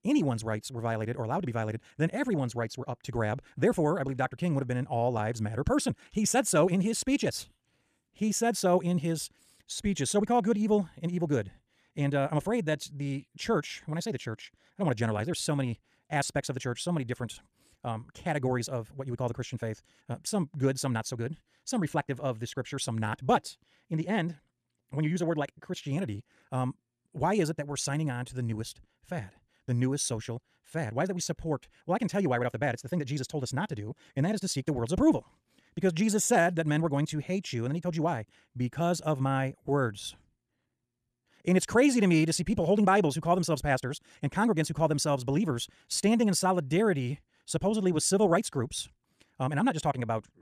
anyone's rights were violated or allowed to be violated, then everyone's rights were up to grab. Therefore, I believe Dr. King would have been an all lives matter person. He said so in his speeches. He said so in his speeches. So we call good evil and evil good. And uh, I'm afraid that the church, when I say the church, I don't want to generalize. There's so many aspects of the church, so many different um, categories of what you would call the Christian faith. Uh, some good, some not so good. Some reflective of the Scripture, some not. But in the end, when you use a word like Christianity, um, why is it that we're signing on to the newest fad, the newest social fad? Why is that we support? Well, I can tell you why right off the bat. It's the thing that Jesus told us not to do, and that is to seek the world's approval. Because Jesus said that men were going to hate you, and then he told you why? Because of my words. And it's crazy to me to see people holding Bibles who call themselves pastors and congregants who call themselves believers standing in solidarity, supposedly with civil rights groups. Um, and I'm not just talking about